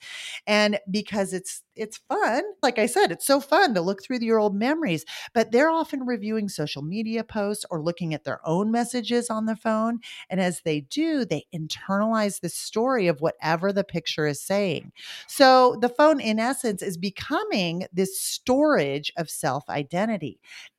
And because it's it's fun. Like I said, it's so fun to look through your old memories, but they're often reviewing social media posts or looking at their own messages on the phone. And as they do, they internalize the story of whatever the picture is saying. So the phone, in essence, is becoming this storage of self identity.